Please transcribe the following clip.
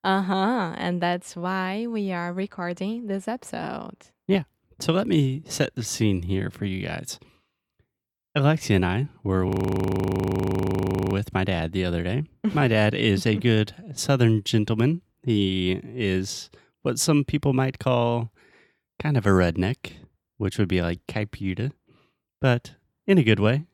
Uh huh. And that's why we are recording this episode. Yeah. So let me set the scene here for you guys. Alexia and I were with my dad the other day. My dad is a good southern gentleman. He is what some people might call kind of a redneck, which would be like Kaipuda. But in a good way,